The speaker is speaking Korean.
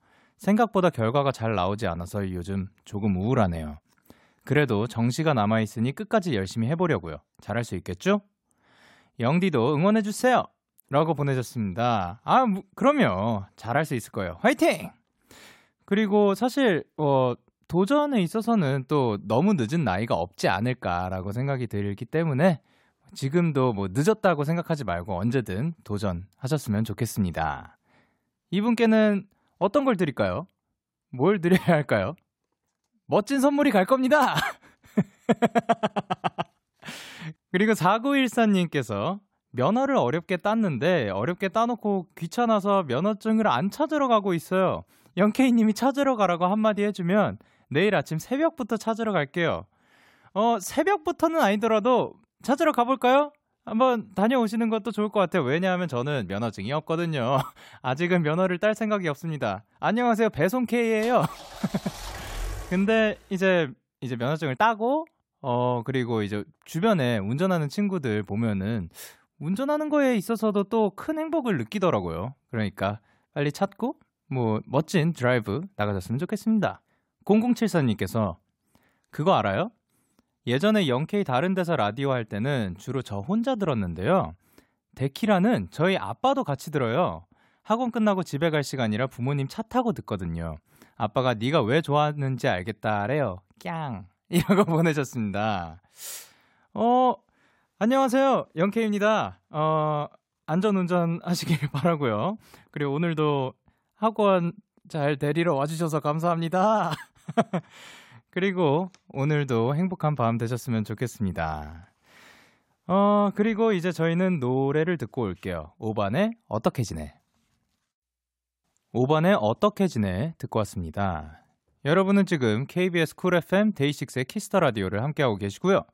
생각보다 결과가 잘 나오지 않아서 요즘 조금 우울하네요. 그래도 정시가 남아있으니 끝까지 열심히 해보려고요. 잘할수 있겠죠? 영디도 응원해주세요! 라고 보내줬습니다. 아, 그럼요. 잘할수 있을 거예요. 화이팅! 그리고 사실, 어, 도전에 있어서는 또 너무 늦은 나이가 없지 않을까라고 생각이 들기 때문에 지금도 뭐 늦었다고 생각하지 말고 언제든 도전하셨으면 좋겠습니다. 이분께는 어떤 걸 드릴까요? 뭘 드려야 할까요? 멋진 선물이 갈 겁니다. 그리고 4914님께서 면허를 어렵게 땄는데 어렵게 따놓고 귀찮아서 면허증을 안 찾으러 가고 있어요. 영케이님이 찾으러 가라고 한마디 해주면 내일 아침 새벽부터 찾으러 갈게요. 어 새벽부터는 아니더라도 찾으러 가볼까요? 한번 다녀오시는 것도 좋을 것 같아요. 왜냐하면 저는 면허증이 없거든요. 아직은 면허를 딸 생각이 없습니다. 안녕하세요, 배송 K예요. 근데 이제 이제 면허증을 따고 어 그리고 이제 주변에 운전하는 친구들 보면은 운전하는 거에 있어서도 또큰 행복을 느끼더라고요. 그러니까 빨리 찾고 뭐 멋진 드라이브 나가셨으면 좋겠습니다. 0074님께서 그거 알아요? 예전에 영케이 다른 데서 라디오 할 때는 주로 저 혼자 들었는데요. 데키라는 저희 아빠도 같이 들어요. 학원 끝나고 집에 갈 시간이라 부모님 차 타고 듣거든요. 아빠가 네가 왜 좋아하는지 알겠다래요. 깡 이러고 보내셨습니다. 어 안녕하세요. 영케이입니다. 어 안전 운전하시길 바라고요. 그리고 오늘도 학원 잘 데리러 와주셔서 감사합니다. 그리고 오늘도 행복한 밤 되셨으면 좋겠습니다. 어 그리고 이제 저희는 노래를 듣고 올게요. 5반의 어떻게 지내 5반의 어떻게 지내 듣고 왔습니다. 여러분은 지금 KBS Cool FM d a y 6의 키스터라디오를 함께하고 계시고요.